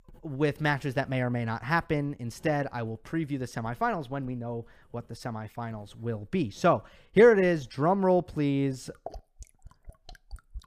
with matches that may or may not happen. Instead, I will preview the semifinals when we know what the semifinals will be. So here it is, drum roll, please.